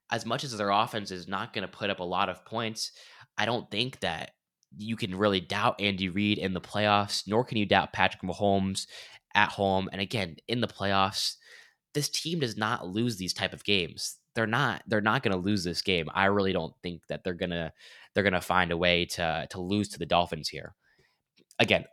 as much as their offense is not going to put up a lot of points, I don't think that you can really doubt Andy Reid in the playoffs. Nor can you doubt Patrick Mahomes at home. And again, in the playoffs, this team does not lose these type of games. They're not they're not gonna lose this game. I really don't think that they're gonna they're gonna find a way to to lose to the Dolphins here. Again,